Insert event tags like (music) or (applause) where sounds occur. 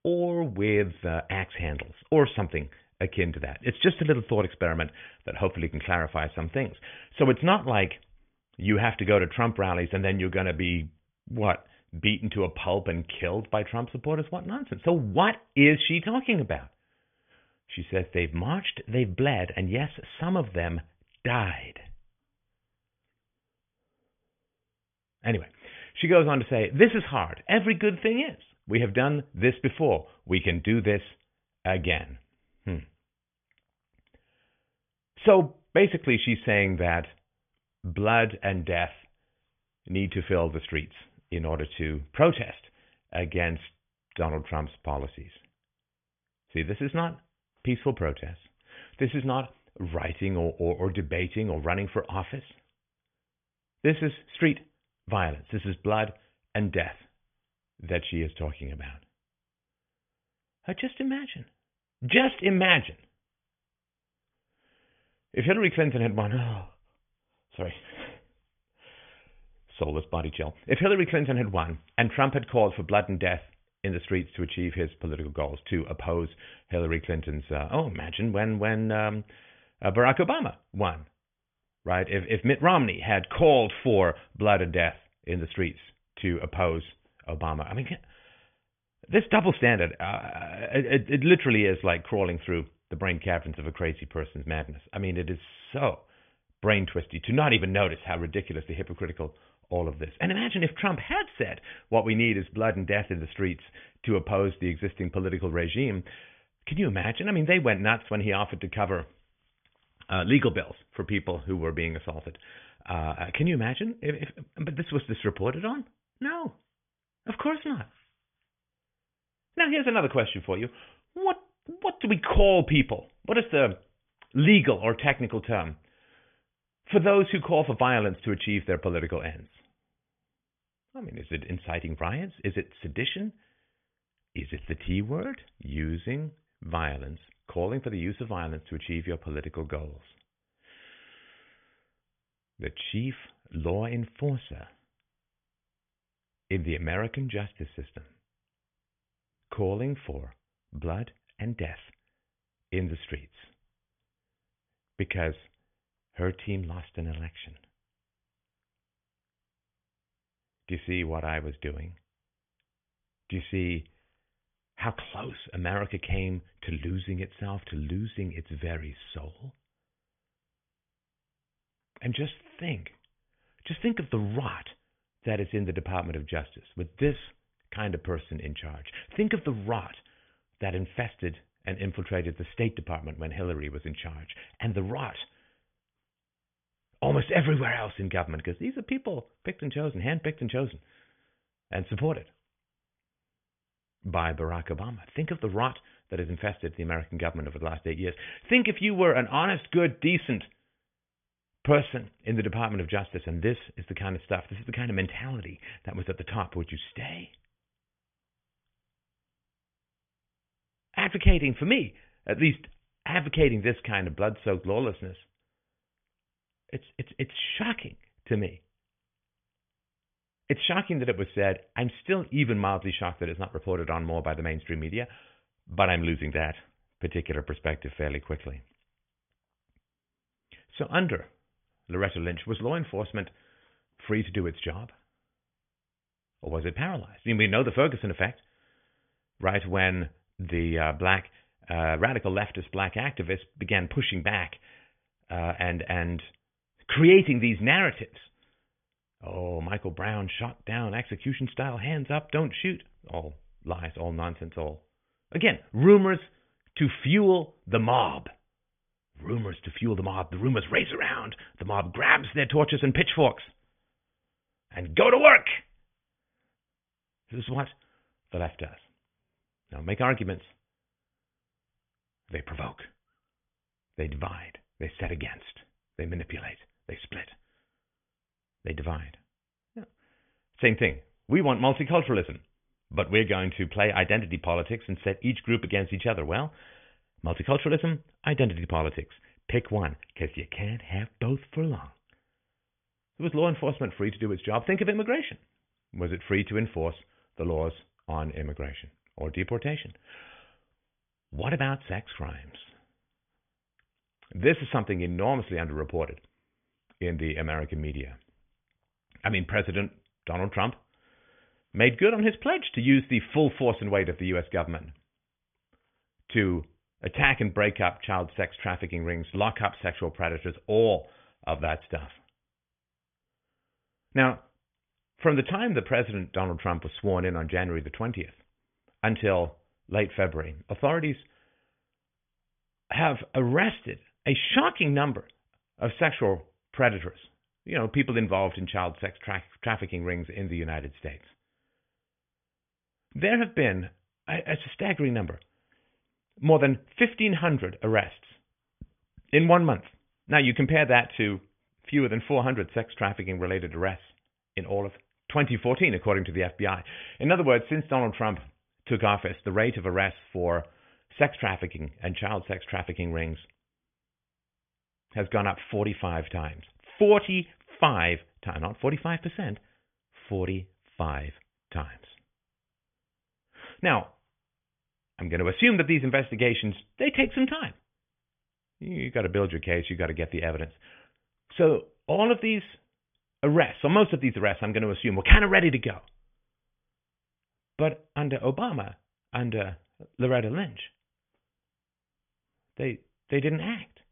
or with uh, axe handles or something. Akin to that. It's just a little thought experiment that hopefully can clarify some things. So it's not like you have to go to Trump rallies and then you're going to be, what, beaten to a pulp and killed by Trump supporters? What nonsense. So what is she talking about? She says they've marched, they've bled, and yes, some of them died. Anyway, she goes on to say this is hard. Every good thing is. We have done this before. We can do this again so basically she's saying that blood and death need to fill the streets in order to protest against donald trump's policies. see, this is not peaceful protest. this is not writing or, or, or debating or running for office. this is street violence. this is blood and death that she is talking about. I just imagine. just imagine. If Hillary Clinton had won, oh, sorry, (laughs) soulless body gel. If Hillary Clinton had won and Trump had called for blood and death in the streets to achieve his political goals to oppose Hillary Clinton's, uh, oh, imagine when, when um, uh, Barack Obama won, right? If, if Mitt Romney had called for blood and death in the streets to oppose Obama. I mean, this double standard, uh, it, it literally is like crawling through. The brain caverns of a crazy person's madness. I mean, it is so brain twisty to not even notice how ridiculously hypocritical all of this. And imagine if Trump had said, "What we need is blood and death in the streets to oppose the existing political regime." Can you imagine? I mean, they went nuts when he offered to cover uh, legal bills for people who were being assaulted. Uh, can you imagine? If, if But this was this reported on? No, of course not. Now here's another question for you: What? What do we call people? What is the legal or technical term for those who call for violence to achieve their political ends? I mean, is it inciting riots? Is it sedition? Is it the T word? Using violence, calling for the use of violence to achieve your political goals. The chief law enforcer in the American justice system calling for blood. And death in the streets because her team lost an election. Do you see what I was doing? Do you see how close America came to losing itself, to losing its very soul? And just think, just think of the rot that is in the Department of Justice with this kind of person in charge. Think of the rot that infested and infiltrated the state department when hillary was in charge and the rot almost everywhere else in government because these are people picked and chosen handpicked and chosen and supported by barack obama think of the rot that has infested the american government over the last eight years think if you were an honest good decent person in the department of justice and this is the kind of stuff this is the kind of mentality that was at the top would you stay Advocating for me, at least advocating this kind of blood soaked lawlessness. It's it's it's shocking to me. It's shocking that it was said, I'm still even mildly shocked that it's not reported on more by the mainstream media, but I'm losing that particular perspective fairly quickly. So under Loretta Lynch, was law enforcement free to do its job? Or was it paralyzed? I mean we know the Ferguson effect, right when the uh, black, uh, radical leftist black activists began pushing back uh, and, and creating these narratives. Oh, Michael Brown shot down, execution style, hands up, don't shoot. All lies, all nonsense, all. Again, rumors to fuel the mob. Rumors to fuel the mob. The rumors race around. The mob grabs their torches and pitchforks and go to work. This is what the left does. Make arguments. They provoke. They divide. They set against. They manipulate. They split. They divide. Yeah. Same thing. We want multiculturalism, but we're going to play identity politics and set each group against each other. Well, multiculturalism, identity politics. Pick one, because you can't have both for long. Was law enforcement free to do its job? Think of immigration. Was it free to enforce the laws on immigration? Or deportation. What about sex crimes? This is something enormously underreported in the American media. I mean, President Donald Trump made good on his pledge to use the full force and weight of the US government to attack and break up child sex trafficking rings, lock up sexual predators, all of that stuff. Now, from the time that President Donald Trump was sworn in on January the 20th, until late February, authorities have arrested a shocking number of sexual predators, you know, people involved in child sex tra- trafficking rings in the United States. There have been, it's a, a staggering number, more than 1,500 arrests in one month. Now, you compare that to fewer than 400 sex trafficking related arrests in all of 2014, according to the FBI. In other words, since Donald Trump Took office, the rate of arrests for sex trafficking and child sex trafficking rings has gone up forty-five times. Forty-five times, not forty-five percent, forty-five times. Now, I'm gonna assume that these investigations they take some time. You gotta build your case, you've got to get the evidence. So all of these arrests, or most of these arrests, I'm gonna assume were kind of ready to go. But under Obama under Loretta Lynch they they didn't act